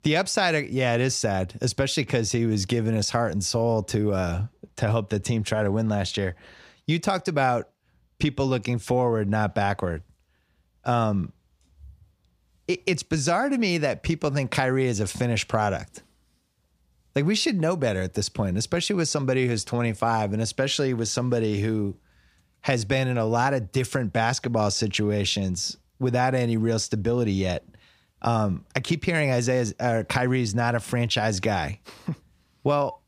the upside. Of, yeah, it is sad, especially because he was giving his heart and soul to uh, to help the team try to win last year. You talked about people looking forward, not backward. Um, it, it's bizarre to me that people think Kyrie is a finished product. Like we should know better at this point, especially with somebody who's 25, and especially with somebody who has been in a lot of different basketball situations without any real stability yet. Um, I keep hearing Isaiah or uh, Kyrie is not a franchise guy. well,